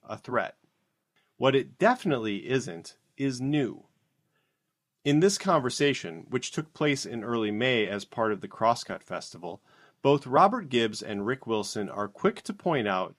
a threat. What it definitely isn't is new. In this conversation, which took place in early May as part of the Crosscut Festival, both Robert Gibbs and Rick Wilson are quick to point out.